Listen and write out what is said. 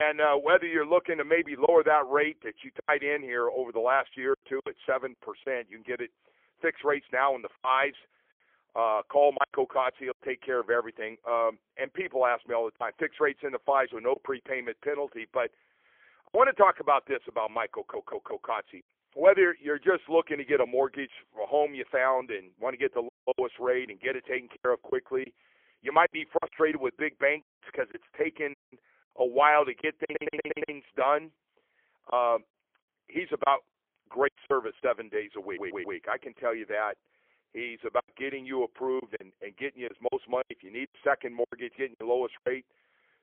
uh, whether you're looking to maybe lower that rate that you tied in here over the last year or two at 7% you can get it fixed rates now in the fives uh, call michael kotze he'll take care of everything um, and people ask me all the time fixed rates in the fives with no prepayment penalty but i want to talk about this about michael kotze whether you're just looking to get a mortgage for a home you found and want to get the lowest rate and get it taken care of quickly you might be frustrated with big banks because it's taken a while to get things done. Uh, he's about great service seven days a week. I can tell you that. He's about getting you approved and, and getting you his most money. If you need a second mortgage, getting your lowest rate